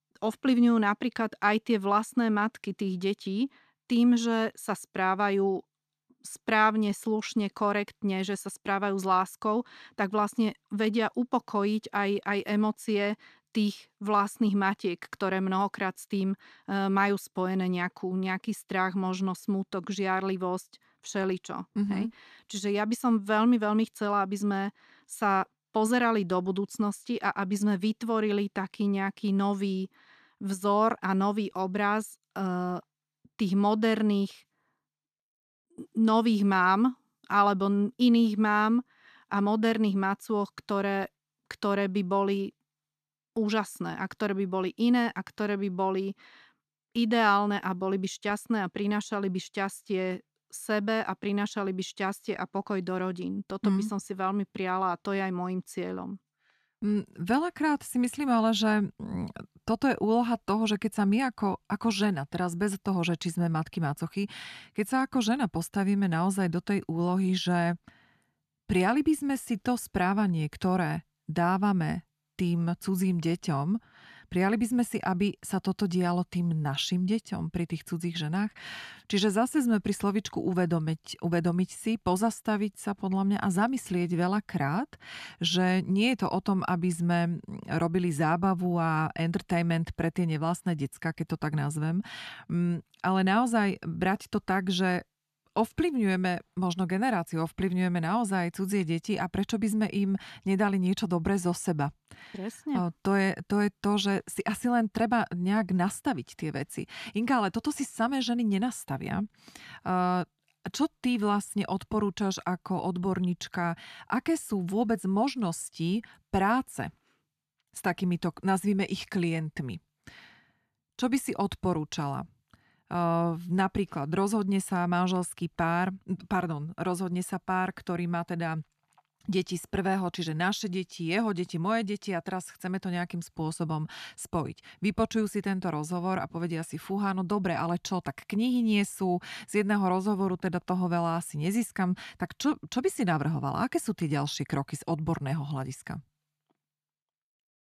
ovplyvňujú napríklad aj tie vlastné matky tých detí tým, že sa správajú správne, slušne, korektne, že sa správajú s láskou, tak vlastne vedia upokojiť aj, aj emócie tých vlastných matiek, ktoré mnohokrát s tým e, majú spojené nejakú, nejaký strach, možno smútok, žiarlivosť, všeličo. Mm-hmm. Okay. Čiže ja by som veľmi, veľmi chcela, aby sme sa pozerali do budúcnosti a aby sme vytvorili taký nejaký nový vzor a nový obraz e, tých moderných, nových mám alebo iných mám a moderných macôch, ktoré, ktoré by boli úžasné a ktoré by boli iné a ktoré by boli ideálne a boli by šťastné a prinášali by šťastie sebe a prinašali by šťastie a pokoj do rodín. Toto mm. by som si veľmi prijala a to je aj môjim cieľom. Veľakrát si myslím, ale že toto je úloha toho, že keď sa my ako, ako žena teraz bez toho, že či sme matky, macochy, keď sa ako žena postavíme naozaj do tej úlohy, že priali by sme si to správanie, ktoré dávame tým cudzým deťom. Prijali by sme si, aby sa toto dialo tým našim deťom, pri tých cudzích ženách. Čiže zase sme pri slovičku uvedomiť, uvedomiť si, pozastaviť sa podľa mňa a zamyslieť veľakrát, že nie je to o tom, aby sme robili zábavu a entertainment pre tie nevlastné decka, keď to tak nazvem. Ale naozaj brať to tak, že... Ovplyvňujeme možno generáciu, ovplyvňujeme naozaj cudzie deti a prečo by sme im nedali niečo dobré zo seba? Presne. To je to, je to že si asi len treba nejak nastaviť tie veci. Inka, ale toto si samé ženy nenastavia. Čo ty vlastne odporúčaš ako odborníčka? Aké sú vôbec možnosti práce s takýmito, nazvime ich klientmi? Čo by si odporúčala? napríklad rozhodne sa manželský pár, pardon rozhodne sa pár, ktorý má teda deti z prvého, čiže naše deti jeho deti, moje deti a teraz chceme to nejakým spôsobom spojiť. Vypočujú si tento rozhovor a povedia si fúha, no dobre, ale čo, tak knihy nie sú z jedného rozhovoru, teda toho veľa asi nezískam. Tak čo, čo by si navrhovala? Aké sú tie ďalšie kroky z odborného hľadiska?